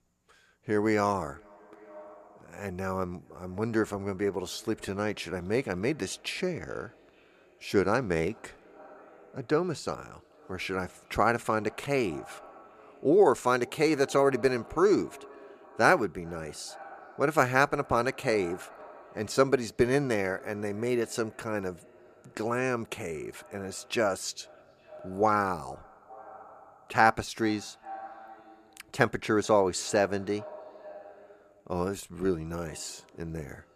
here we are. And now I'm. I wonder if I'm going to be able to sleep tonight. Should I make? I made this chair. Should I make a domicile, or should I f- try to find a cave, or find a cave that's already been improved? That would be nice. What if I happen upon a cave, and somebody's been in there, and they made it some kind of glam cave, and it's just wow—tapestries. Temperature is always seventy. Oh, it's really nice in there.